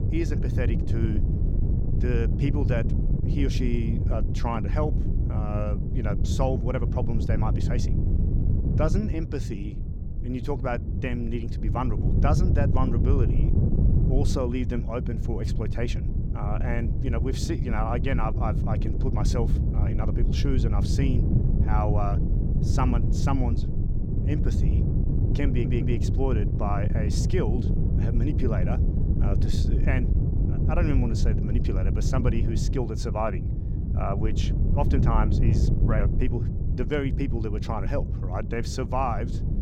is empathetic to the people that he or she are trying to help, uh, you know, solve whatever problems they might be facing. Doesn't empathy, and you talk about them needing to be vulnerable. Doesn't that vulnerability also leave them open for exploitation? Uh, and you know, we've see, you know, again, I've, I've I can put myself uh, in other people's shoes, and I've seen how uh, someone someone's empathy can be exploited by a skilled manipulator. Uh, to and I don't even want to say the manipulator, but somebody who's skilled at surviving. Uh, which oftentimes is right. you know, people the very people that we're trying to help, right? They've survived uh